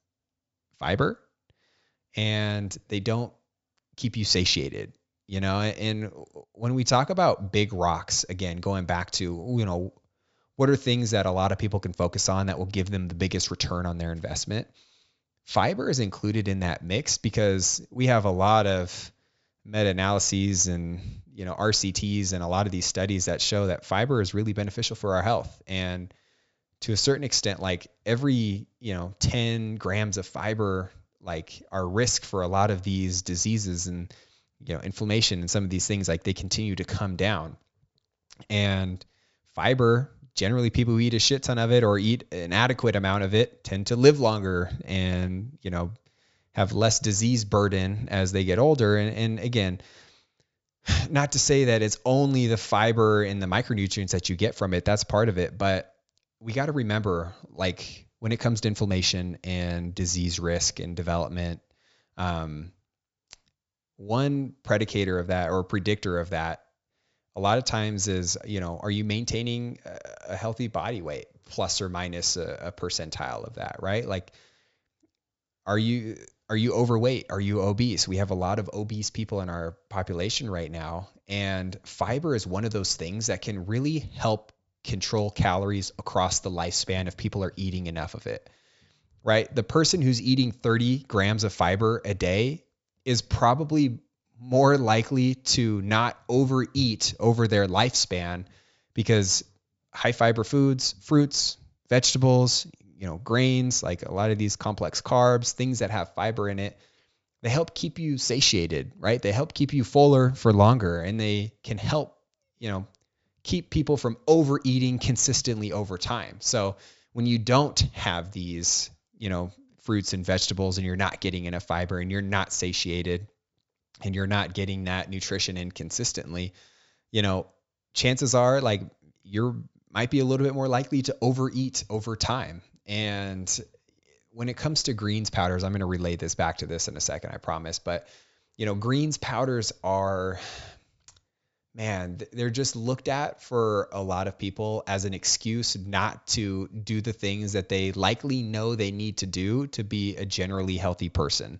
fiber and they don't keep you satiated. You know, and when we talk about big rocks, again, going back to, you know, what are things that a lot of people can focus on that will give them the biggest return on their investment? Fiber is included in that mix because we have a lot of meta analyses and, you know, RCTs and a lot of these studies that show that fiber is really beneficial for our health. And to a certain extent, like every, you know, 10 grams of fiber, like our risk for a lot of these diseases and, you know, inflammation and some of these things, like they continue to come down. And fiber, generally, people who eat a shit ton of it or eat an adequate amount of it tend to live longer and, you know, have less disease burden as they get older. And, and again, not to say that it's only the fiber and the micronutrients that you get from it, that's part of it. But we got to remember, like, when it comes to inflammation and disease risk and development, um, one predicator of that or predictor of that, a lot of times is, you know are you maintaining a healthy body weight plus or minus a percentile of that, right? Like are you are you overweight? Are you obese? We have a lot of obese people in our population right now, and fiber is one of those things that can really help control calories across the lifespan if people are eating enough of it. Right? The person who's eating 30 grams of fiber a day, is probably more likely to not overeat over their lifespan because high fiber foods, fruits, vegetables, you know, grains, like a lot of these complex carbs, things that have fiber in it, they help keep you satiated, right? They help keep you fuller for longer and they can help, you know, keep people from overeating consistently over time. So when you don't have these, you know, Fruits and vegetables, and you're not getting enough fiber and you're not satiated and you're not getting that nutrition in consistently, you know, chances are like you're might be a little bit more likely to overeat over time. And when it comes to greens powders, I'm gonna relay this back to this in a second, I promise, but you know, greens powders are man they're just looked at for a lot of people as an excuse not to do the things that they likely know they need to do to be a generally healthy person